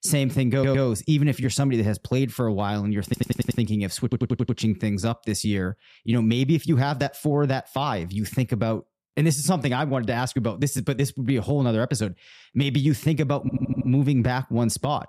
Same thing goes. Even if you're somebody that has played for a while and you're thinking of switching things up this year, you know, maybe if you have that four or that five, you think about, and this is something I wanted to ask you about. This is, but this would be a whole other episode. Maybe you think about moving back one spot